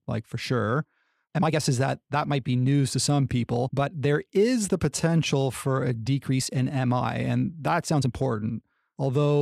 like for sure. And my guess is that that might be news to some people, but there is the potential for a decrease in MI, and that sounds important.